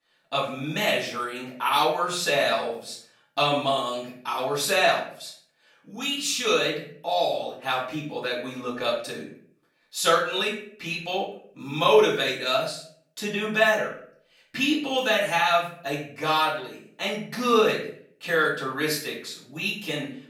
of measuring ourselves among ourselves. We should all have people that we look up to. Certainly, people motivate us to do better. People that have a godly and good. Characteristics we can